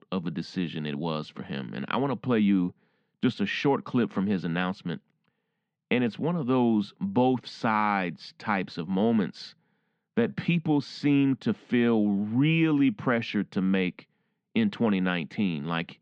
of a decision it was for him. And I want to play you just a short clip from his announcement. And it's one of those both sides types of moments that people seem to feel really pressured to make in 2019. Like